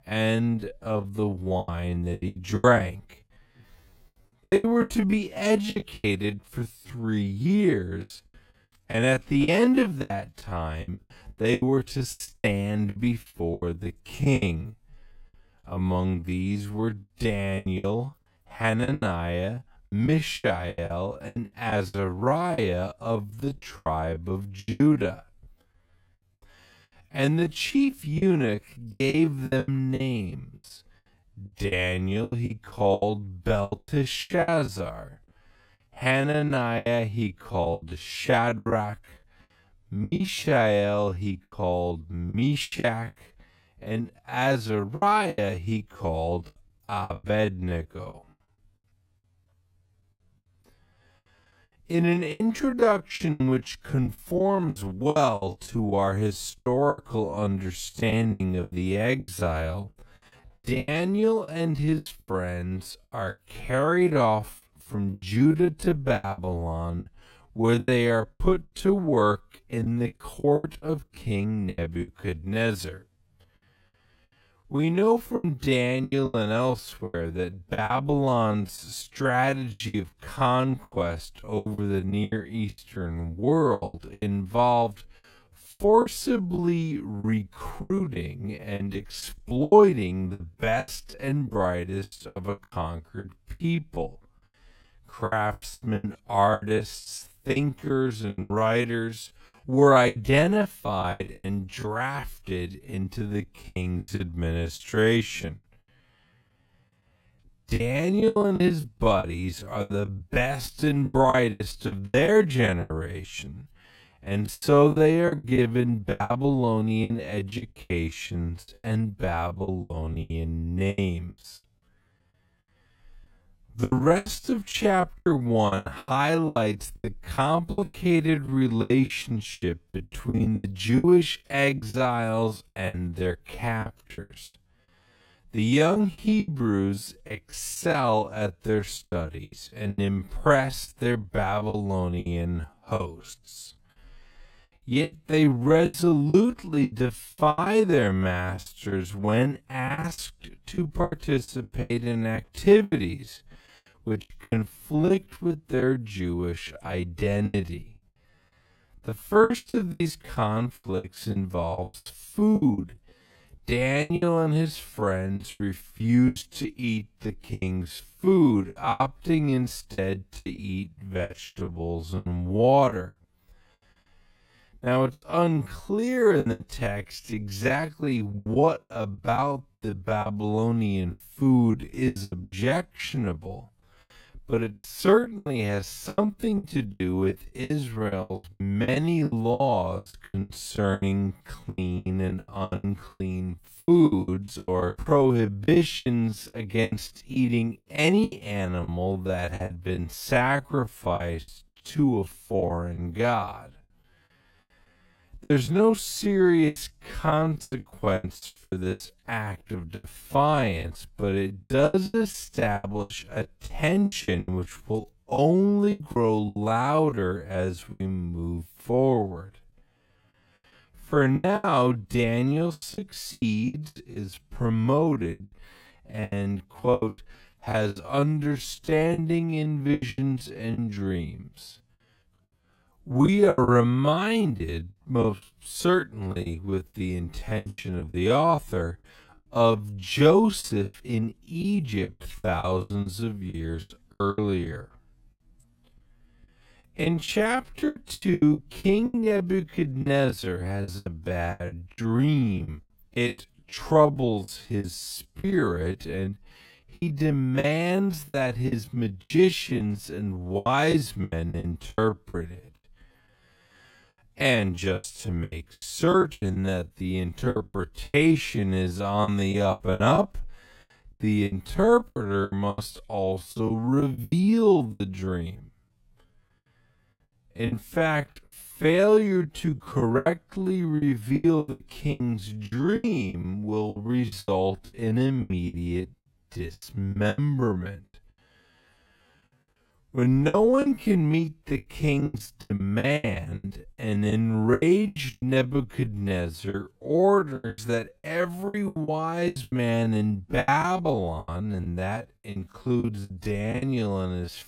and of the wine that he drank they were to be educated for three years and at the end of that time they were to stand before the king among these were daniel hananiah mishael and azariah of the tribe of judah. and the chief eunuch gave them names daniel he called belteshazzar hananiah he called shadrach. Mishael he called Meshach, and Azariah he called Abednego. In an introduction which conforms well to our historical understanding of the exile, Daniel and his friends are carried off from Judah to Babylon, where they are put to work in the court of King Nebuchadnezzar. We know from Daniel and elsewhere that Babylon's strategy of conquest over the Near Eastern world involved forcibly recruiting and exploiting the best and brightest of a conquered people. Craftsmen, artists, thinkers, and writers were identified and drafted into the king's administration. Daniel and his buddies are the best and brightest of their generation, and so they are given Babylonian educations and Babylonian names. The rest of chapter 1 highlights the complicated relationship between the Jewish exiles and their captors. The young Hebrews excel at their studies and impress their Babylonian hosts yet they resolutely defy their masters when asked to participate in activities which conflict with their jewish identity. the first of these conflicts involves food daniel and his friends refuse to eat the king's food opting instead to eat vegetables and water now it's unclear in the text exactly what about the babylonian food is objectionable but it certainly has something to do with israel's many laws concerning clean and unclean foods or prohibitions against eating any animal that had been sacrificed to a foreign god. There is no serious consequence for this act of defiance, but it does establish a tension which will only grow louder as we move forward. For now, Daniel succeeds, is promoted, and, quote, has understanding in visions and dreams. We are reminded, most certainly with the intention of the author, of Joseph in Egypt thousands of years earlier. In chapter 2, King Nebuchadnezzar has a bad dream. It troubles his spirit, and he demands that his magicians and wise men interpret it. And just to make certain that the interpretation is on the up and up, the interpreter must also reveal the dream. In fact, failure to correctly reveal the king's dream will result in immediate dismemberment. When no one can meet the king's demand, an enraged Nebuchadnezzar orders that every wise man in Babylon, and that includes Daniel and his